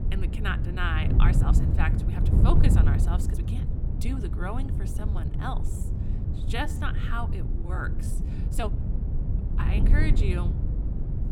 And we cannot deny ourselves. In fact, we have to focus on ourselves because we can't do the growing for someone else. It's just not how it works. So I encourage you